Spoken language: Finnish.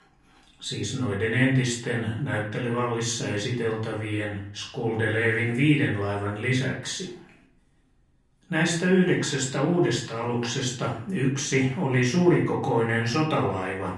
siis noiden entisten näyttelyhallissa esiteltävien Skuldelevin viiden laivan lisäksi. Näistä yhdeksästä uudesta aluksesta yksi oli suurikokoinen sotalaiva,